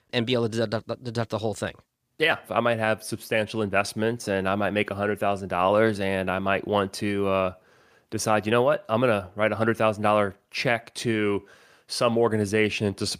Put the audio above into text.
and be able to deduct, deduct the whole thing yeah, i might have substantial investments and i might make $100,000 and i might want to uh, decide, you know what? i'm going to write a $100,000 check to some organization to